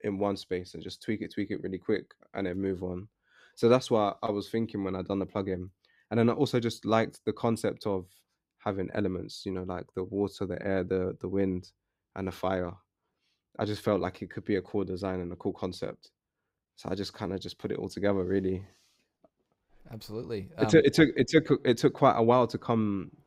in one space and just tweak it tweak it really quick and then move on so that's what I was thinking when i done the plugin and then I also just liked the concept of having elements you know like the water the air the the wind and the fire I just felt like it could be a cool design and a cool concept so I just kind of just put it all together really Absolutely. Um, it, took, it took it took it took quite a while to come